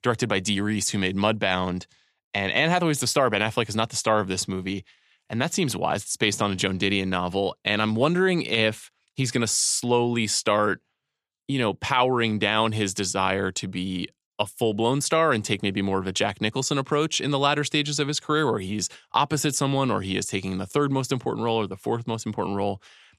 directed by Dee Reese, who made Mudbound. And Anne Hathaway is the star, but Anne Affleck is not the star of this movie. And that seems wise. It's based on a Joan Didion novel. And I'm wondering if he's going to slowly start, you know, powering down his desire to be... A full-blown star, and take maybe more of a Jack Nicholson approach in the latter stages of his career, where he's opposite someone, or he is taking the third most important role, or the fourth most important role.